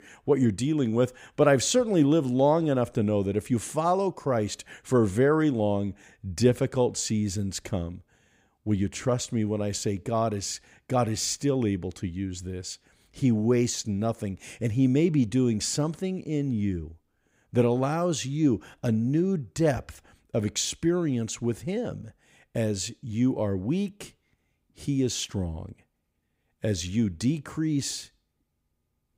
what you're dealing with, but I've certainly lived long enough to know that if you follow Christ for very long difficult seasons come. Will you trust me when I say God is God is still able to use this. He wastes nothing and he may be doing something in you that allows you a new depth of experience with him. As you are weak, he is strong. As you decrease,